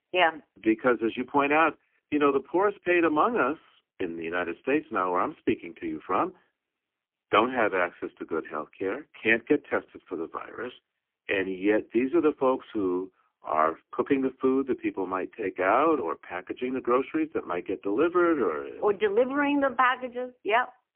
Yeah. Because as you point out, you know, the poorest paid among us in the United States, now where I'm speaking to you from, don't have access to good health care, can't get tested for the virus. And yet these are the folks who are cooking the food that people might take out or packaging the groceries that might get delivered or. Or you know, delivering the packages. Yep.